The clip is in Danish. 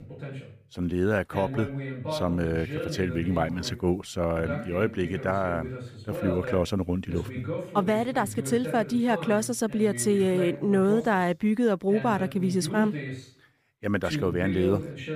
som leder er koblet som øh, kan fortælle, hvilken vej man skal gå. Så øh, i øjeblikket, der, der flyver klodserne rundt i luften. Og hvad er det, der skal til, for at de her klodser så bliver til øh, noget, der er bygget og brugbart der kan vises frem? Jamen, der skal jo være en leder.